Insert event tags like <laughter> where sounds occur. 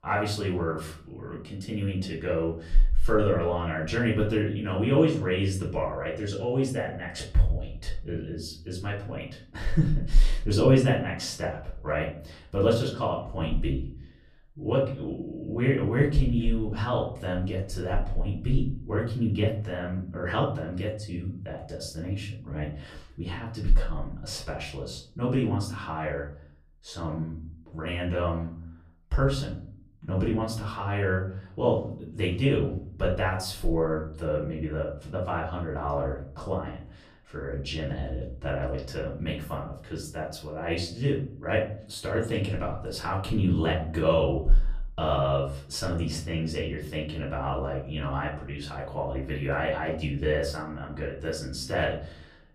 obviously we're we're continuing to go further along our journey, but there, you know, we always raise the bar, right? There's always that next point. Is is is my point? <laughs> There's always that next step, right? But let's just call it point B. What where where can you help them get to that point B? Where can you get them or help them get to that destination, right? We have to become a specialist. Nobody wants to hire some random person nobody wants to hire well they do but that's for the maybe the the $500 client for a gym edit that I like to make fun of because that's what I used to do right start thinking about this how can you let go of some of these things that you're thinking about like you know I produce high quality video I, I do this I'm, I'm good at this instead